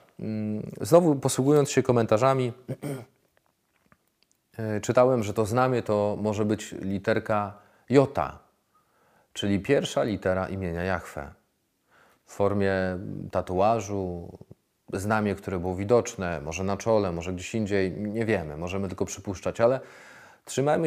znowu posługując się komentarzami, czytałem, że to znamie to może być literka Jota, czyli pierwsza litera imienia Jachwę, w formie tatuażu znamie, które było widoczne, może na czole, może gdzieś indziej, nie wiemy, możemy tylko przypuszczać, ale trzymajmy